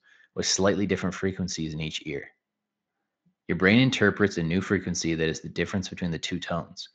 with slightly different frequencies in each ear. Your brain interprets a new frequency that is the difference between the two tones,